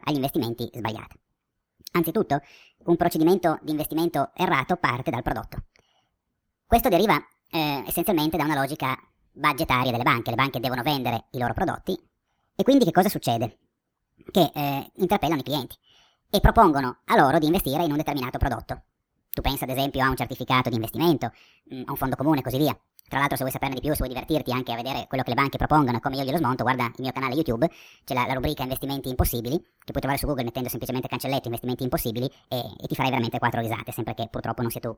agli investimenti sbagliata anzitutto un procedimento di investimento errato parte dal prodotto questo deriva eh, essenzialmente da una logica budgetaria delle banche le banche devono vendere i loro prodotti e quindi che cosa succede? Che eh, interpellano i clienti e propongono a loro di investire in un determinato prodotto. Tu pensa ad esempio a un certificato di investimento, a un fondo comune e così via. Tra l'altro se vuoi saperne di più, se vuoi divertirti anche a vedere quello che le banche propongono e come io glielo smonto, guarda il mio canale YouTube, c'è la, la rubrica Investimenti Impossibili. Che puoi trovare su Google mettendo semplicemente cancelletto investimenti impossibili, e, e ti farei veramente quattro risate, sempre che purtroppo non sia tu